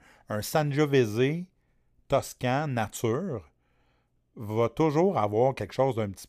un Sangiovese toscane nature va toujours avoir quelque chose d'un